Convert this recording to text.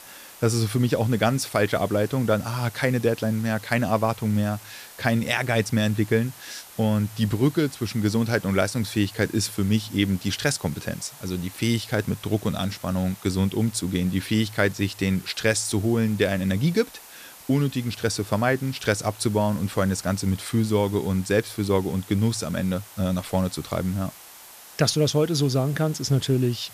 das ist für mich auch eine ganz falsche Ableitung, dann ah, keine Deadline mehr, keine Erwartung mehr, keinen Ehrgeiz mehr entwickeln und die Brücke zwischen Gesundheit und Leistungsfähigkeit ist für mich eben die Stresskompetenz, also die Fähigkeit mit Druck und Anspannung gesund umzugehen, die Fähigkeit sich den Stress zu holen, der einen Energie gibt, unnötigen Stress zu vermeiden, Stress abzubauen und vor allem das Ganze mit Fürsorge und Selbstfürsorge und Genuss am Ende äh, nach vorne zu treiben. Ja. Dass du das heute so sagen kannst, ist natürlich